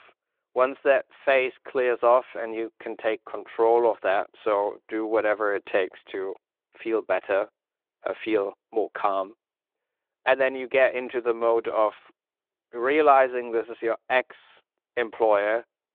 Once that phase clears off and you can take control of that, so do whatever it takes to feel better, feel more calm. And then you get into the mode of realizing this is your ex employer.